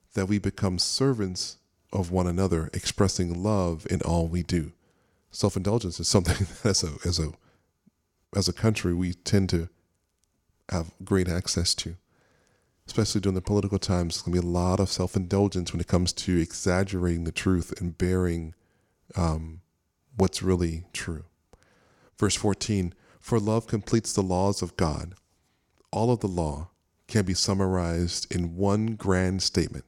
that we become servants of one another, expressing love in all we do. Self indulgence is something that, as a, as, a, as a country, we tend to have great access to. Especially during the political times, there's going to be a lot of self indulgence when it comes to exaggerating the truth and bearing um, what's really true. Verse 14: For love completes the laws of God. All of the law can be summarized in one grand